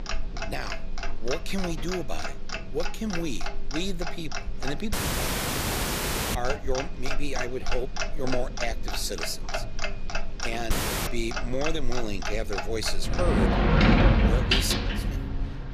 now what can we do about it what can we we the people and the people are your maybe i would hope your more active citizens and would be more than willing to have their voices heard or at least